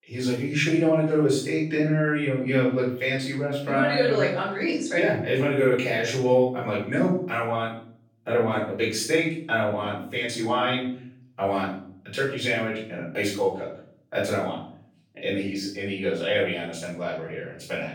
He's like, Are you sure you don't want to go to a steak dinner? You know, you have like a fancy restaurant. I want to go or- to like Henri's, right? Yeah. Now. I just want to go to a casual. I'm like, Nope. I don't want, I don't want a big steak. I don't want fancy wine. I want a turkey sandwich and an ice cold Coke. That's what I want. And he's, and he goes, I got to be honest. I'm glad we're here. It's been a